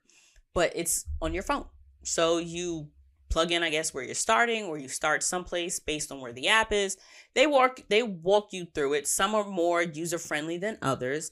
but it's on your phone. So you Plug in, I guess, where you're starting, where you start someplace based on where the app is. They walk, they walk you through it. Some are more user friendly than others.